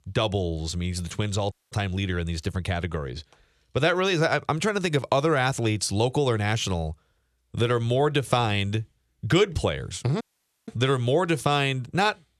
doubles. I mean he's the twins all- time leader in these different categories. But that really is I'm trying to think of other athletes local or national that are more defined good players uh-huh. that are more defined not